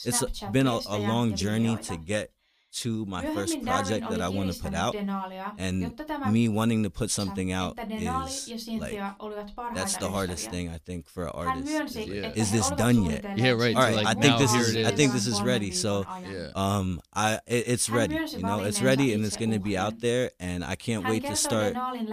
it's been a, a long journey to get to my first project that I want to put out and me wanting to put something out is like that's the hardest thing I think for an artist is like, yeah. is this done yet? Yeah, right. All right, like I now, think this here is, it is. I think this is ready. So, yeah, um, I it's ready. You know, it's ready, and it's going to be out there, and I can't wait to start